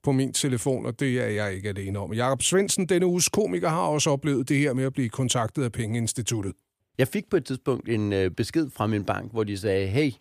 på min telefon, og det er jeg ikke alene om. Jakob Svendsen, denne uges komiker, har også oplevet det her med at blive kontaktet af Pengeinstituttet. Jeg fik på et tidspunkt en besked fra min bank, hvor de sagde, hey